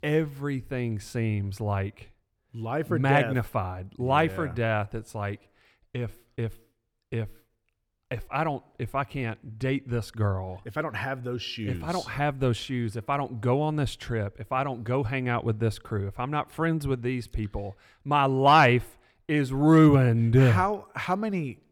everything seems like life or magnified death. life yeah. or death it's like if if if if I don't if I can't date this girl. If I don't have those shoes. If I don't have those shoes, if I don't go on this trip, if I don't go hang out with this crew, if I'm not friends with these people, my life is ruined. How how many